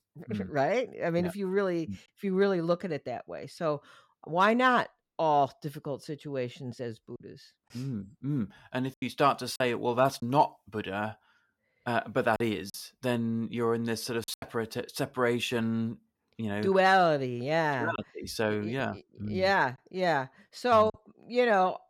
Right. Mm-hmm. I mean, yeah. if you really if you really look at it that way, so why not? All difficult situations as Buddhas, mm, mm. and if you start to say, "Well, that's not Buddha, uh, but that is," then you're in this sort of separate separation, you know, duality. Yeah. Duality. So yeah, mm. yeah, yeah. So you know,